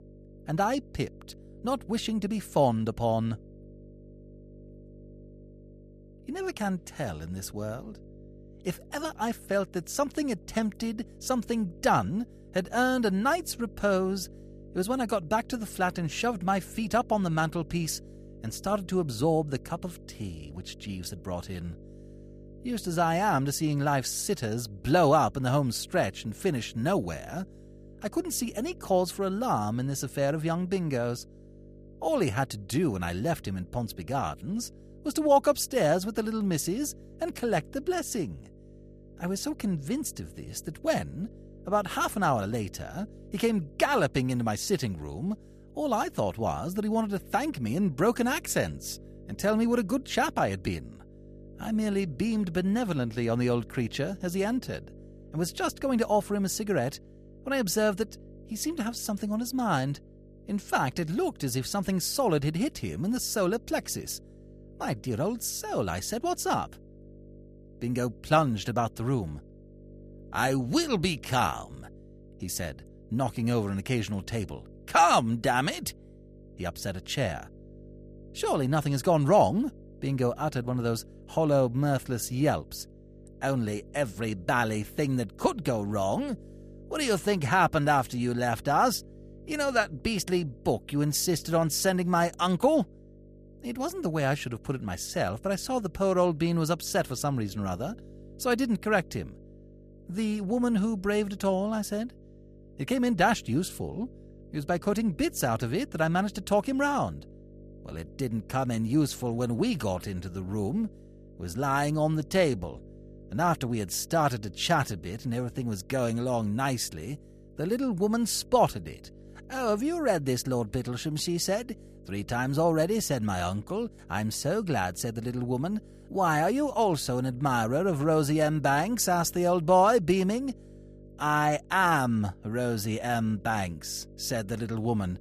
And I pipped, not wishing to be fawned upon. You never can tell in this world. If ever I felt that something attempted, something done, had earned a night's repose, it was when I got back to the flat and shoved my feet up on the mantelpiece and started to absorb the cup of tea which Jeeves had brought in. Used as I am to seeing life's sitters blow up in the home stretch and finish nowhere, I couldn't see any cause for alarm in this affair of young Bingo's. All he had to do when I left him in Ponsby Gardens— was to walk upstairs with the little missis and collect the blessing i was so convinced of this that when about half an hour later he came galloping into my sitting room all i thought was that he wanted to thank me in broken accents and tell me what a good chap i had been. i merely beamed benevolently on the old creature as he entered and was just going to offer him a cigarette when i observed that he seemed to have something on his mind in fact it looked as if something solid had hit him in the solar plexus. My dear old soul, I said, "What's up?" Bingo plunged about the room. "I will be calm," he said, knocking over an occasional table. "Calm, damn it!" He upset a chair. Surely nothing has gone wrong. Bingo uttered one of those hollow, mirthless yelps. Only every bally thing that could go wrong. What do you think happened after you left us? You know that beastly book you insisted on sending my uncle it wasn't the way i should have put it myself, but i saw the poor old bean was upset for some reason or other, so i didn't correct him. "the woman who braved it all," i said. "it came in dashed useful. it was by cutting bits out of it that i managed to talk him round. well, it didn't come in useful when we got into the room. it was lying on the table, and after we had started to chat a bit and everything was going along nicely, the little woman spotted it. Oh, have you read this, Lord Bittlesham? She said. Three times already, said my uncle. I'm so glad," said the little woman. Why are you also an admirer of Rosie M. Banks? asked the old boy, beaming. I am Rosie M. Banks," said the little woman.